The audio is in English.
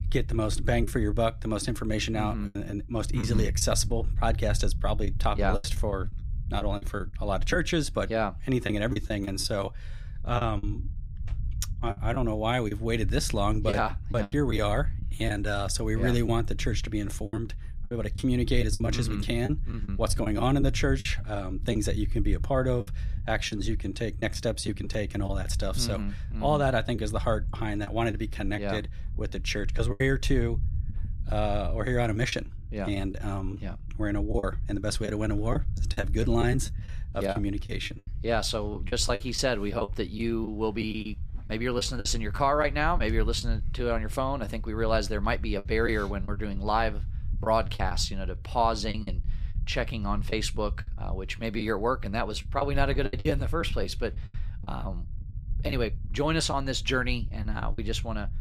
get the most bang for your buck, the most information out, mm-hmm. and, and most easily mm-hmm. accessible podcast is probably top yeah. of the list for not only for a lot of churches but yeah. anything and everything. And so um, I, I don't know why we've waited this long, but yeah. but yeah. here we are. And uh, so we really want the church to be informed. We want to be able to communicate as much Mm -hmm. as we can Mm -hmm. what's going on in the church, um, things that you can be a part of, actions you can take, next steps you can take, and all that stuff. So, Mm -hmm. Mm -hmm. all that I think is the heart behind that, wanting to be connected with the church because we're here to, we're here on a mission. Yeah. And um yeah. we're in a war. And the best way to win a war is to have good lines of yeah. communication. Yeah. So just like he said, we hope that you will be maybe you're listening to this in your car right now, maybe you're listening to it on your phone. I think we realize there might be a barrier when we're doing live broadcasts, you know, to pausing and checking on Facebook, uh, which maybe you're at work and that was probably not a good idea in the first place. But um anyway, join us on this journey and uh, we just wanna